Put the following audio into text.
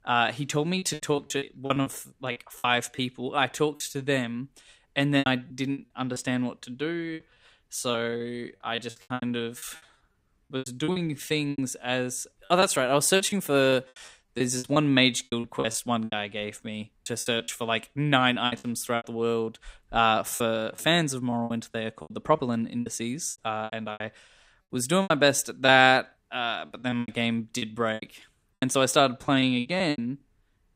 Uh, he told me to talk to one of, like, five people. I talked to them, and then I didn't understand what to do. So, I just kind of. Was doing things as. Oh, that's right. I was searching for. There's this one Mage Guild quest one guy gave me to search for like nine items throughout the world uh, for fans of Morrowind. They are called the Propylon Indices. Uh, and I was doing my best at that. Uh, but then my game did break. And so I started playing again.